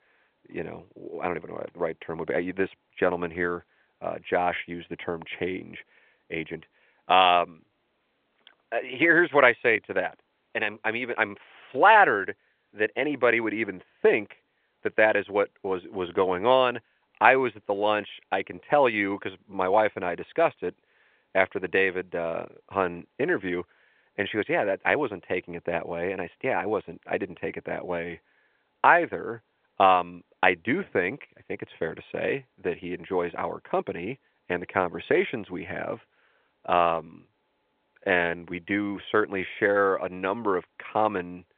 you know, I don't even know what the right term would be. This gentleman here, uh, Josh, used the term "change agent." Um, here's what i say to that and i'm i'm even i'm flattered that anybody would even think that that is what was was going on i was at the lunch i can tell you cuz my wife and i discussed it after the david uh hun interview and she goes yeah that i wasn't taking it that way and i said yeah i wasn't i didn't take it that way either um i do think i think it's fair to say that he enjoys our company and the conversations we have um and we do certainly share a number of common